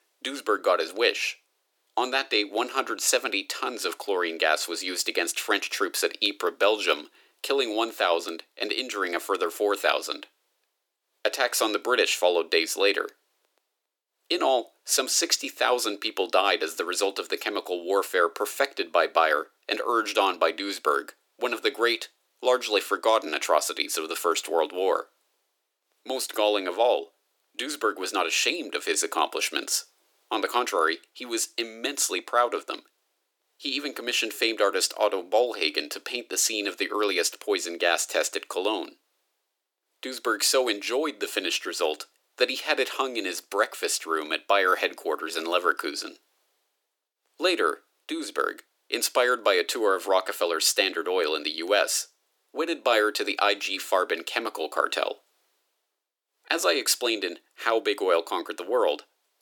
Duisburg got his wish. On that day, 170 tons of chlorine gas was used against French troops at Ypres, Belgium, killing 1,000 and injuring a further 4,000. Attacks on the British followed days later. In all, some 60,000 people died as the result of the chemical warfare perfected by Bayer and urged on by Duisburg, one of the great, largely forgotten atrocities of the First World War. Most galling of all, Duisburg was not ashamed of his accomplishments. On the contrary, he was immensely proud of them. He even commissioned famed artist Otto Ballhagen to paint the scene of the earliest poison gas test at Cologne. Duisberg so enjoyed the finished result that he had it hung in his breakfast room at Bayer headquarters in Leverkusen. Later, Duisberg, inspired by a tour of Rockefeller's Standard Oil in the US, witted Bayer to the IG Farben chemical cartel. As I explained in How Big Oil Conquered the World,